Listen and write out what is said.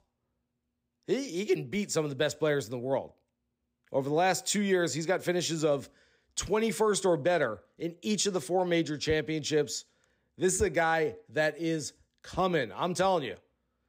he can beat some of the best players in the world over the last two years he's got finishes of 21st or better in each of the four major championships this is a guy that is coming i'm telling you